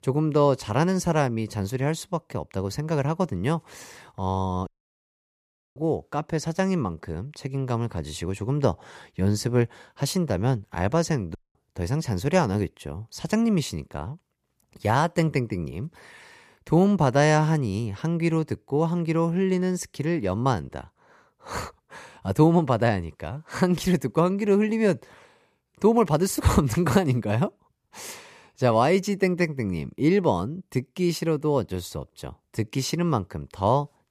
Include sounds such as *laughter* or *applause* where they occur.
조금 더 잘하는 사람이 잔소리 할 수밖에 없다고 생각을 하거든요. 어 생각하고 카페 사장님만큼 책임감을 가지시고 조금 더 연습을 하신다면 알바생도 더 이상 잔소리 안 하겠죠. 사장님이시니까. 야, 땡땡땡님. 도움 받아야 하니, 한 귀로 듣고, 한 귀로 흘리는 스킬을 연마한다. *laughs* 아, 도움은 받아야 하니까. 한 귀로 듣고, 한 귀로 흘리면 도움을 받을 수가 없는 거 아닌가요? *laughs* 자, yg, 땡땡땡님. 1번. 듣기 싫어도 어쩔 수 없죠. 듣기 싫은 만큼